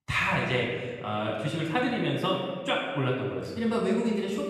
다 이제 어, 주식을 사들이면서 쫙 올랐던 거였습니다. 이른바 외국인들의 숏